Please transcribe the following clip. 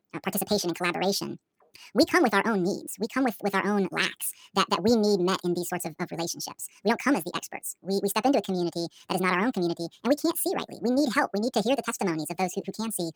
participation and collaboration. We come with our own needs. We come with with our own lacks that that we need met in these sorts of, of relationships. We don't come as the experts. We we step into a community that is not our own community, and we can't see rightly. We need help. We need to hear the testimonies of those who who can see